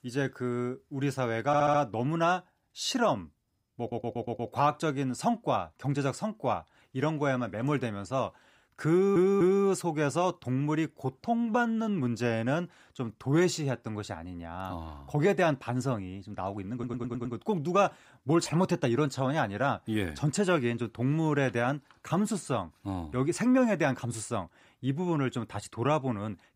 이제 그 우리 사회가 너무나 실험 뭐 과학적인 성과 경제적 성과 이런 거에만 매몰되면서 그 속에서 동물이 고통받는 문제에는 좀 도외시했던 것이 아니냐? 아. 거기에 대한 반성이 좀 나오고 있는 거꼭 누가 뭘 잘못했다 이런 차원이 아니라 예. 전체적인 좀 동물에 대한 감수성, 어. 여기 생명에 대한 감수성 이 부분을 좀 다시 돌아보는